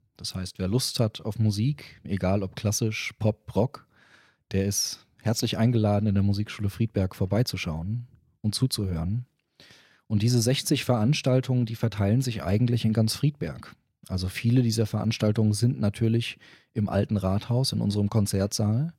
Das heißt, wer Lust hat auf Musik, egal ob klassisch, Pop, Rock, der ist herzlich eingeladen, in der Musikschule Friedberg vorbeizuschauen und zuzuhören. Und diese 60 Veranstaltungen, die verteilen sich eigentlich in ganz Friedberg. Also viele dieser Veranstaltungen sind natürlich im Alten Rathaus in unserem Konzertsaal,